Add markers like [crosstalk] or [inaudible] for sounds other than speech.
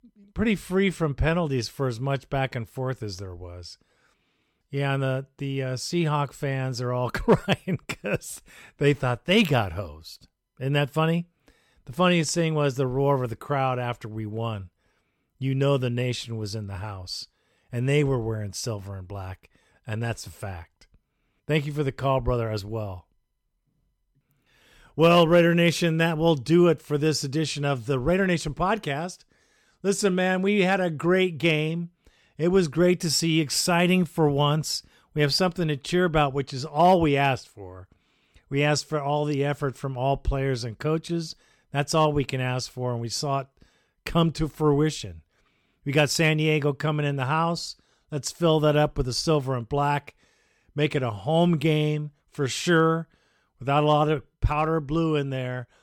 pretty free from penalties for as much back and forth as there was. Yeah, and the, the uh, Seahawks fans are all crying because [laughs] they thought they got hosed. Isn't that funny? The funniest thing was the roar of the crowd after we won. You know, the nation was in the house and they were wearing silver and black. And that's a fact. Thank you for the call, brother, as well. Well, Raider Nation, that will do it for this edition of the Raider Nation podcast. Listen, man, we had a great game. It was great to see, exciting for once. We have something to cheer about, which is all we asked for. We asked for all the effort from all players and coaches. That's all we can ask for. And we saw it come to fruition we got san diego coming in the house. let's fill that up with the silver and black. make it a home game for sure without a lot of powder blue in there